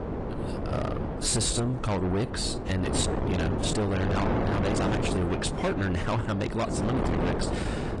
uh, system called Wix, and it's you know still there now nowadays. I'm actually a Wix partner now, and I make lots of money through Wix.